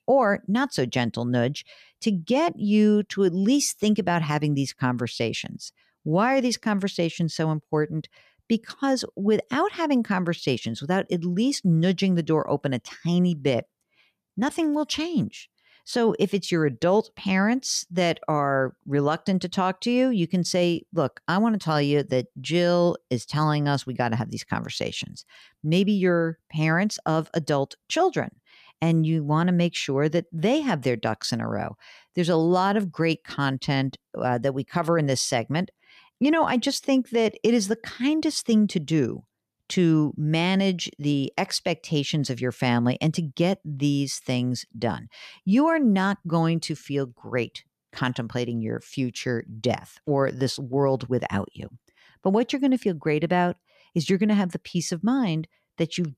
or not so gentle nudge to get you to at least think about having these conversations. Why are these conversations so important? Because without having conversations, without at least nudging the door open a tiny bit, nothing will change. So, if it's your adult parents that are reluctant to talk to you, you can say, Look, I wanna tell you that Jill is telling us we gotta have these conversations. Maybe you're parents of adult children, and you wanna make sure that they have their ducks in a row. There's a lot of great content uh, that we cover in this segment. You know, I just think that it is the kindest thing to do to manage the expectations of your family and to get these things done. You are not going to feel great contemplating your future death or this world without you. But what you're going to feel great about is you're going to have the peace of mind that you've